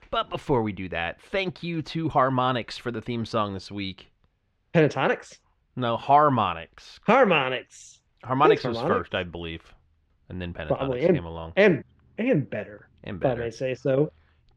But before we do that, thank you to Harmonics for the theme song this week. Pentatonics? No, harmonics. Harmonics. Harmonics was harmonix. first, I believe. And then Pentatonics came along. And and better. And better I say so